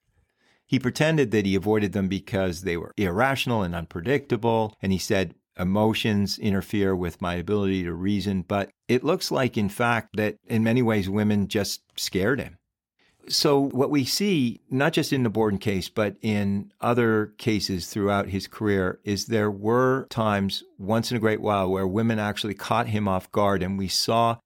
He pretended that he avoided them because they were irrational and unpredictable, and he said Emotions interfere with my ability to reason, but it looks like, in fact, that in many ways women just scared him. So, what we see, not just in the Borden case, but in other cases throughout his career, is there were times once in a great while where women actually caught him off guard and we saw